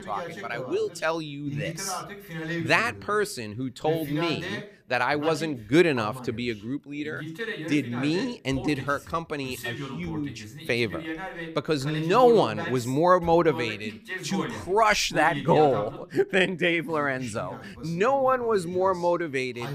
talking but i will tell you this that person who told me that i wasn't good enough to be a group leader did me and did her company a huge favor because no one was more motivated to crush that goal than dave lorenzo no one was more motivated